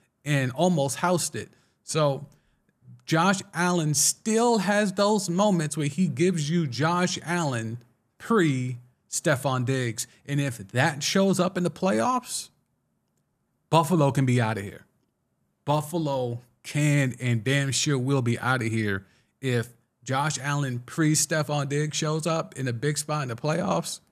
and almost housed it. So Josh Allen still has those moments where he gives you Josh Allen pre. Stephon Diggs. And if that shows up in the playoffs, Buffalo can be out of here. Buffalo can and damn sure will be out of here if Josh Allen pre Stephon Diggs shows up in a big spot in the playoffs.